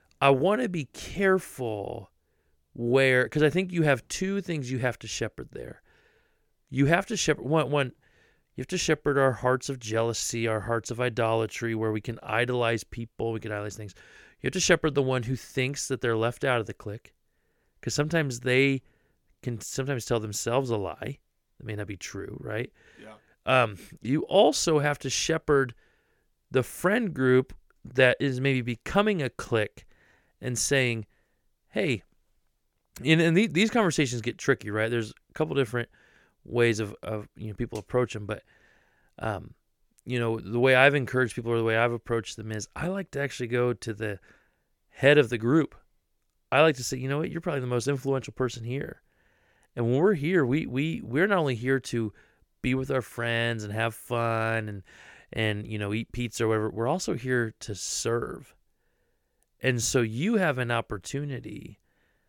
i want to be careful where cuz i think you have two things you have to shepherd there you have to shepherd one one you have to shepherd our hearts of jealousy, our hearts of idolatry, where we can idolize people, we can idolize things. You have to shepherd the one who thinks that they're left out of the clique, because sometimes they can sometimes tell themselves a lie. It may not be true, right? Yeah. Um. You also have to shepherd the friend group that is maybe becoming a clique and saying, hey, and, and these conversations get tricky, right? There's a couple different ways of, of you know people approach them but um you know the way i've encouraged people or the way i've approached them is i like to actually go to the head of the group i like to say you know what you're probably the most influential person here and when we're here we we we're not only here to be with our friends and have fun and and you know eat pizza or whatever we're also here to serve and so you have an opportunity